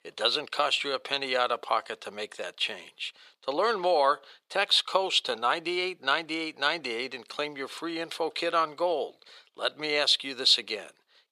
it doesn't cost you a penny out of pocket to make that change. To learn more, text Coast to 989898 and claim your free info kit on gold. Let me ask you this again